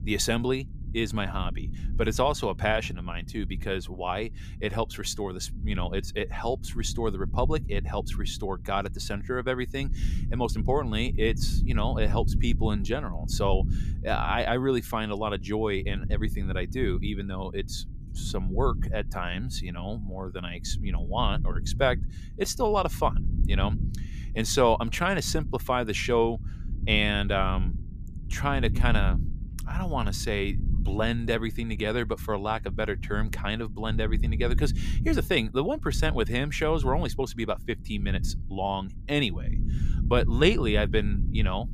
The assembly, is my hobby but it's also a passion of mine too because why it helps restore this you know it's it helps restore the republic it helps restore god at the center of everything and most importantly it's you know it helps people in general so i, I really find a lot of joy in everything that i do even though it's some work at times you know more than i ex- you know want or expect it's still a lot of fun you know and so i'm trying to simplify the show and um trying to kind of I don't want to say blend everything together, but for lack of better term, kind of blend everything together. Because here's the thing: the 1% with him shows were only supposed to be about 15 minutes long anyway. But lately I've been, you know,